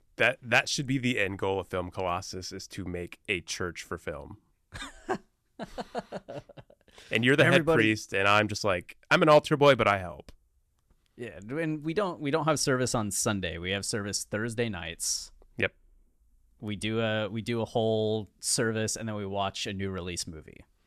that, that should be the end goal of film. Colossus is to make a church for film. and you're the Everybody. head priest, and I'm just like, I'm an altar boy, but I help. Yeah, and we don't we don't have service on Sunday. We have service Thursday nights. Yep, we do a we do a whole service and then we watch a new release